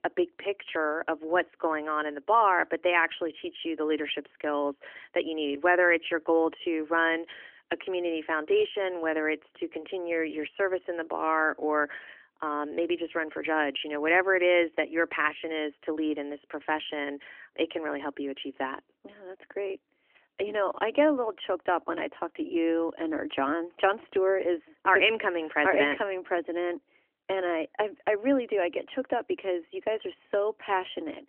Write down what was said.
a big picture of what's going on in the bar, but they actually teach you the leadership skills that you need. Whether it's your goal to run a community foundation, whether it's to continue your service in the bar, or um, maybe just run for judge you know whatever it is that your passion is to lead in this profession it can really help you achieve that yeah that's great you know i get a little choked up when i talk to you and our john john stewart is our the incoming president our incoming president and I, I i really do i get choked up because you guys are so passionate